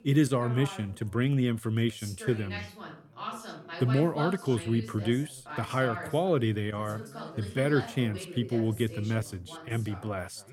it is our mission to bring the information to them. the more articles we produce, the higher quality they are, the better chance people will get the message and be blessed.